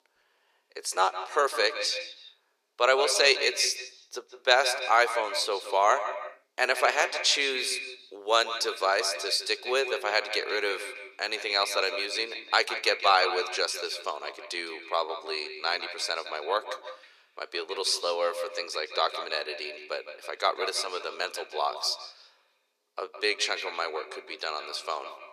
It's not perfect, but I will say it's the best iPhone so far. And if I had to choose one device to stick with, if I had to get rid of anything else that i'm using i could get by with just this phone i could do probably 90% of my work it might be a little slower for things like document editing but if i got rid of some of the mental blocks a big chunk of my work could be done on this phone